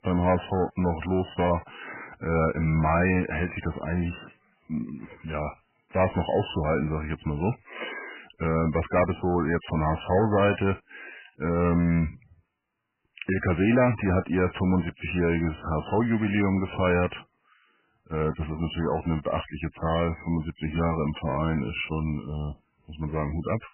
beim HSV noch los war. Äh, Im Mai hält sich das eigentlich, ja, war es noch auszuhalten, sage ich jetzt mal so. Äh, was gab es so jetzt von HSV-Seite? Ähm, Ilka Seela, die hat ihr 75-jähriges HSV-Jubiläum gefeiert. Äh, das ist natürlich auch eine beachtliche Zahl. 75 Jahre im Verein ist schon, äh, muss man sagen, Hut ab.